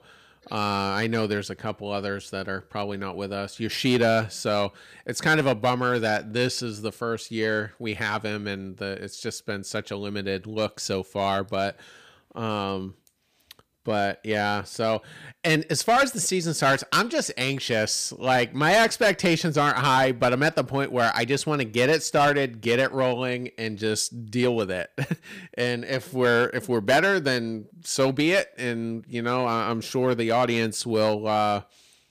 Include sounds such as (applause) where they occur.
Uh, i know there's a couple others that are probably not with us yoshida so it's kind of a bummer that this is the first year we have him and the, it's just been such a limited look so far but um but yeah, so, and as far as the season starts, I'm just anxious. like my expectations aren't high, but I'm at the point where I just want to get it started, get it rolling, and just deal with it. (laughs) and if we're if we're better, then so be it. And you know, I'm sure the audience will uh,